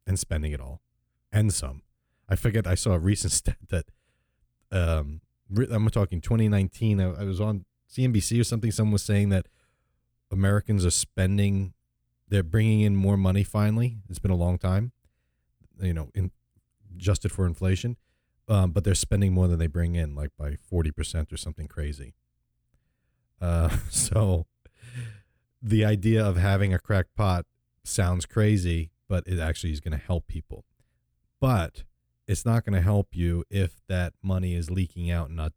and spending it all, and some. I forget. I saw a recent stat that, um, I'm talking 2019. I, I was on. CNBC or something. Someone was saying that Americans are spending; they're bringing in more money. Finally, it's been a long time, you know, in, adjusted for inflation. Um, but they're spending more than they bring in, like by forty percent or something crazy. Uh, so, the idea of having a crack pot sounds crazy, but it actually is going to help people. But it's not going to help you if that money is leaking out and not